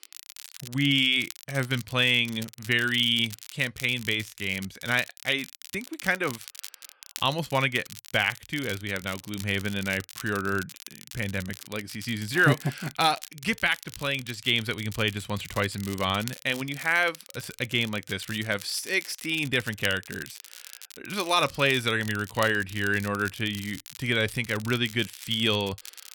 we have been playing very campaign based games and i i think we kind of almost want to get back to as we have now gloomhaven and i pre-ordered pandemic legacy season zero uh get back to playing just games that we can play just once or twice and move on and when you have a, a game like this where you have 16 different characters there's a lot of plays that are going to be required here in order to you, to get, I think, a really good feel